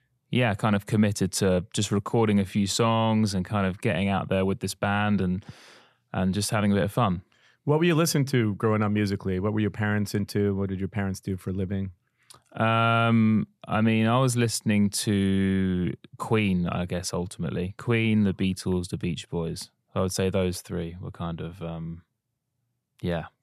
yeah, kind of committed to just recording a few songs and kind of getting out there with this band and and just having a bit of fun. What were you listening to growing up musically? What were your parents into? What did your parents do for a living? Um, I mean, I was listening to Queen, I guess ultimately. Queen, the Beatles, the Beach Boys. I would say those three were kind of, um, yeah.